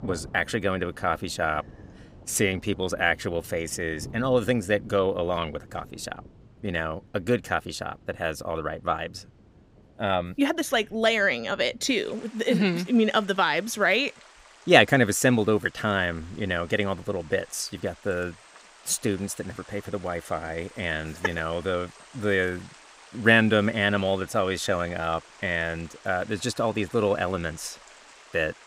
was actually going to a coffee shop, seeing people's actual faces and all the things that go along with a coffee shop. You know, a good coffee shop that has all the right vibes. Um, you had this like layering of it too. With the, mm-hmm. I mean, of the vibes, right? Yeah, kind of assembled over time. You know, getting all the little bits. You've got the students that never pay for the Wi-Fi, and you know, the the random animal that's always showing up, and uh, there's just all these little elements that.